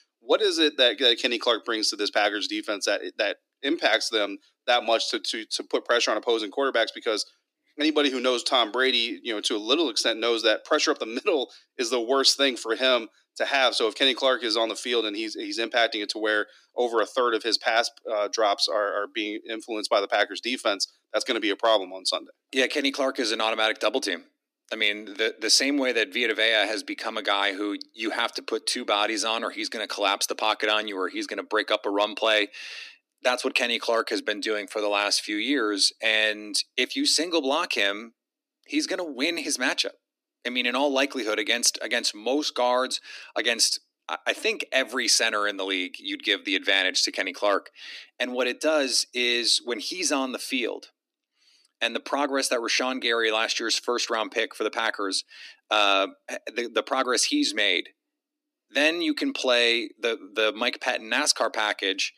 What is it that, that Kenny Clark brings to this Packers defense that? that Impacts them that much to, to to put pressure on opposing quarterbacks because anybody who knows Tom Brady, you know, to a little extent knows that pressure up the middle is the worst thing for him to have. So if Kenny Clark is on the field and he's he's impacting it to where over a third of his pass uh, drops are, are being influenced by the Packers defense, that's going to be a problem on Sunday. Yeah, Kenny Clark is an automatic double team. I mean, the the same way that Villarreal has become a guy who you have to put two bodies on, or he's going to collapse the pocket on you, or he's going to break up a run play that's what kenny clark has been doing for the last few years and if you single block him he's going to win his matchup i mean in all likelihood against against most guards against i think every center in the league you'd give the advantage to kenny clark and what it does is when he's on the field and the progress that rashawn gary last year's first round pick for the packers uh the, the progress he's made then you can play the, the Mike Patton NASCAR package